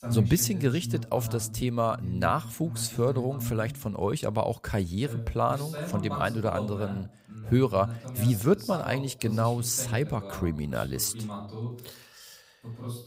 so ein bisschen gerichtet auf das Thema Nachwuchsförderung, vielleicht von euch, aber auch Karriereplanung von dem einen oder anderen Hörer. Wie wird man eigentlich genau Cyberkriminalist?